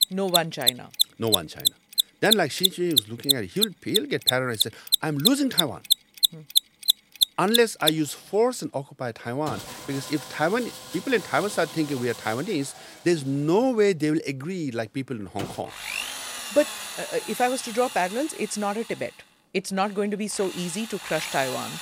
No one China. No one China. Then like, Shin was looking at it, he'll, he'll get paranoid and say, I'm losing Taiwan. Hmm. Unless I use force and occupy Taiwan, because if Taiwan, people in Taiwan start thinking we are Taiwanese, there's no way they will agree like people in Hong Kong. But, uh, if I was to draw parallels, it's not a Tibet. It's not going to be so easy to crush Taiwan.